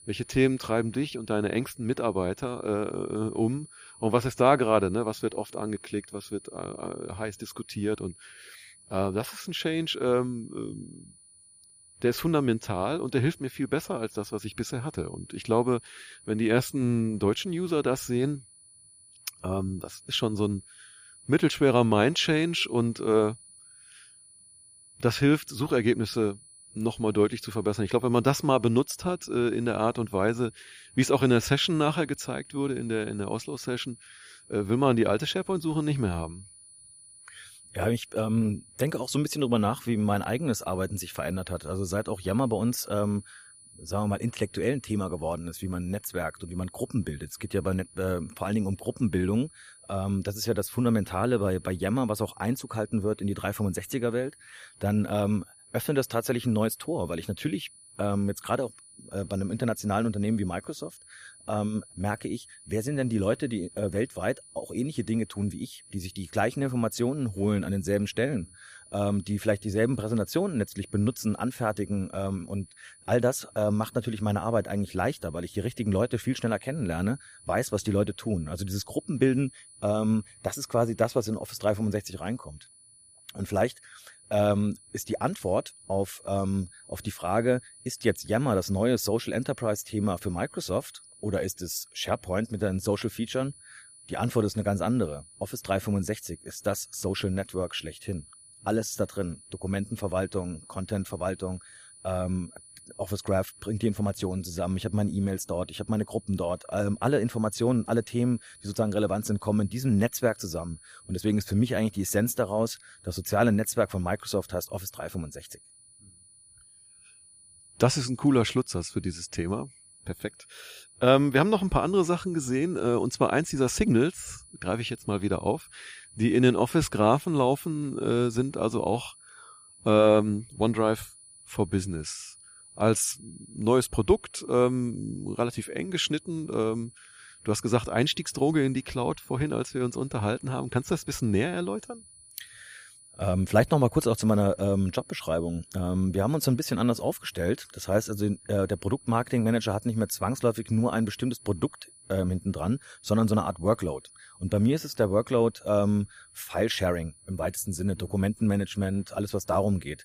Welche Themen treiben dich und deine engsten Mitarbeiter äh, um und was ist da gerade, ne, was wird oft angeklickt, was wird äh, heiß diskutiert und äh, das ist ein Change ähm, der ist fundamental und der hilft mir viel besser als das, was ich bisher hatte. Und ich glaube, wenn die ersten deutschen User das sehen, ähm, das ist schon so ein mittelschwerer Mind-Change und, äh, das hilft, Suchergebnisse nochmal deutlich zu verbessern. Ich glaube, wenn man das mal benutzt hat, äh, in der Art und Weise, wie es auch in der Session nachher gezeigt wurde, in der, in der Oslo-Session, äh, will man die alte SharePoint-Suche nicht mehr haben. Ja, ich ähm, denke auch so ein bisschen darüber nach, wie mein eigenes Arbeiten sich verändert hat. Also seit auch Jammer bei uns, ähm, sagen wir mal, intellektuellen Thema geworden ist, wie man netzwerkt und wie man Gruppen bildet. Es geht ja bei Net- äh, vor allen Dingen um Gruppenbildung. Ähm, das ist ja das Fundamentale bei, bei Yammer, was auch Einzug halten wird in die 365er-Welt. Dann ähm, öffnet das tatsächlich ein neues Tor, weil ich natürlich... Jetzt gerade auch bei einem internationalen Unternehmen wie Microsoft, ähm, merke ich, wer sind denn die Leute, die äh, weltweit auch ähnliche Dinge tun wie ich, die sich die gleichen Informationen holen an denselben Stellen, ähm, die vielleicht dieselben Präsentationen letztlich benutzen, anfertigen ähm, und all das äh, macht natürlich meine Arbeit eigentlich leichter, weil ich die richtigen Leute viel schneller kennenlerne, weiß, was die Leute tun. Also dieses Gruppenbilden, ähm, das ist quasi das, was in Office 365 reinkommt. Und vielleicht ähm, ist die Antwort auf, ähm, auf die Frage, ist jetzt Jammer das neue Social Enterprise-Thema für Microsoft oder ist es SharePoint mit den Social-Features? Die Antwort ist eine ganz andere. Office 365 ist das Social-Network schlechthin. Alles ist da drin, Dokumentenverwaltung, Contentverwaltung. Ähm, Office Graph bringt die Informationen zusammen. Ich habe meine E-Mails dort, ich habe meine Gruppen dort. Ähm, alle Informationen, alle Themen, die sozusagen relevant sind, kommen in diesem Netzwerk zusammen. Und deswegen ist für mich eigentlich die Essenz daraus, das soziale Netzwerk von Microsoft heißt Office 365. Das ist ein cooler Schlutzers für dieses Thema. Perfekt. Ähm, wir haben noch ein paar andere Sachen gesehen. Äh, und zwar eins dieser Signals, greife ich jetzt mal wieder auf, die in den Office Graphen laufen, äh, sind also auch ähm, OneDrive for Business als neues Produkt, ähm, relativ eng geschnitten. Ähm, du hast gesagt Einstiegsdroge in die Cloud vorhin, als wir uns unterhalten haben. Kannst du das ein bisschen näher erläutern? Ähm, vielleicht nochmal kurz auch zu meiner ähm, Jobbeschreibung. Ähm, wir haben uns ein bisschen anders aufgestellt. Das heißt also, äh, der Produktmarketingmanager hat nicht mehr zwangsläufig nur ein bestimmtes Produkt ähm, hintendran, sondern so eine Art Workload. Und bei mir ist es der Workload ähm, File Sharing im weitesten Sinne, Dokumentenmanagement, alles was darum geht.